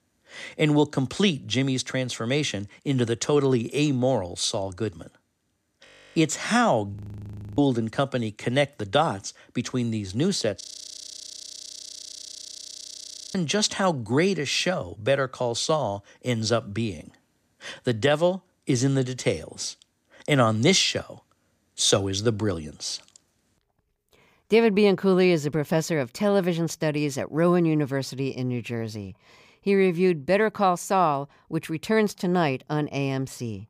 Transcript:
and will complete Jimmy's transformation into the totally amoral Saul Goodman. It's how Gilligan, Gould, and Company connect the dots between these new sets determine just how great a show Better Call Saul ends up being. The devil is in the details. And on this show, so is the brilliance. David Bianculli is a professor of television studies at Rowan University in New Jersey. He reviewed Better Call Saul, which returns tonight on AMC.